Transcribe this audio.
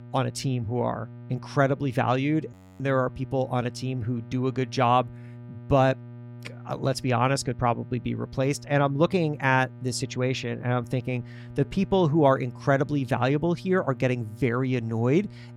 on a team who are incredibly valued, then there are people on a team who do a good job, but Let's be honest, could probably be replaced. And I'm looking at this situation and I'm thinking the people who are incredibly valuable here are getting very annoyed.